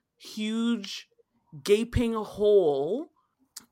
huge gaping hole